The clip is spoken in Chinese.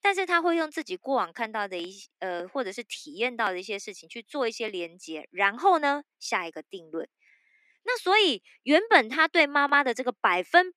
但是他会用自己过往看到的一呃，或者是体验到的一些事情去做一些连接，然后呢，下一个定论。那所以，原本他对妈妈的这个百分